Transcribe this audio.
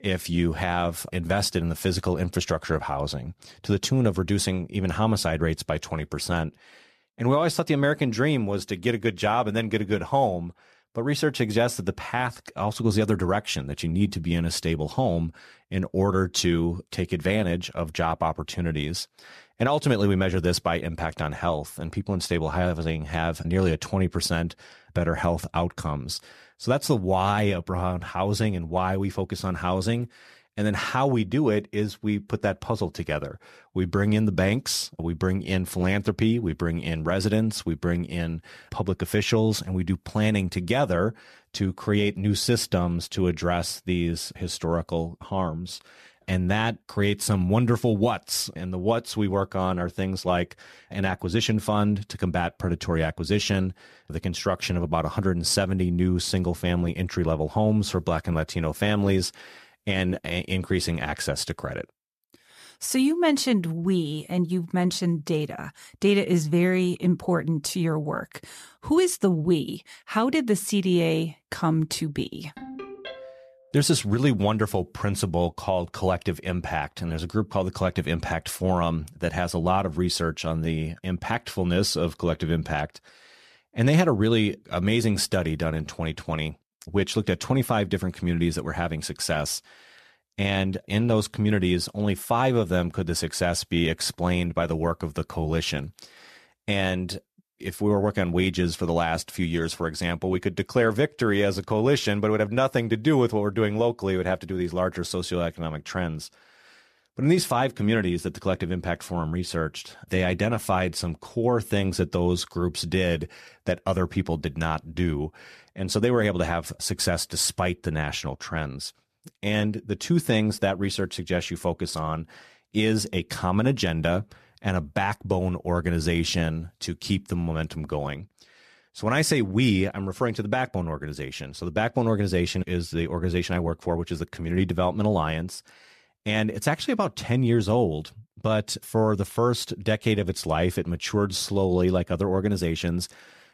if you have invested in the physical infrastructure of housing to the tune of reducing even homicide rates by 20%. And we always thought the American dream was to get a good job and then get a good home. But research suggests that the path also goes the other direction, that you need to be in a stable home in order to take advantage of job opportunities. And ultimately, we measure this by impact on health. And people in stable housing have nearly a 20% better health outcomes. So that's the why of Brown Housing and why we focus on housing. And then how we do it is we put that puzzle together. We bring in the banks, we bring in philanthropy, we bring in residents, we bring in public officials and we do planning together to create new systems to address these historical harms. And that creates some wonderful what's and the what's we work on are things like an acquisition fund to combat predatory acquisition, the construction of about 170 new single family entry level homes for black and Latino families and a- increasing access to credit. So you mentioned we and you've mentioned data. Data is very important to your work. Who is the we? How did the CDA come to be? There's this really wonderful principle called collective impact and there's a group called the Collective Impact Forum that has a lot of research on the impactfulness of collective impact. And they had a really amazing study done in 2020 which looked at 25 different communities that were having success and in those communities only 5 of them could the success be explained by the work of the coalition. And if we were working on wages for the last few years, for example, we could declare victory as a coalition, but it would have nothing to do with what we're doing locally. It would have to do with these larger socioeconomic trends. But in these five communities that the Collective Impact Forum researched, they identified some core things that those groups did that other people did not do. And so they were able to have success despite the national trends. And the two things that research suggests you focus on is a common agenda. And a backbone organization to keep the momentum going. So, when I say we, I'm referring to the backbone organization. So, the backbone organization is the organization I work for, which is the Community Development Alliance. And it's actually about 10 years old. But for the first decade of its life, it matured slowly like other organizations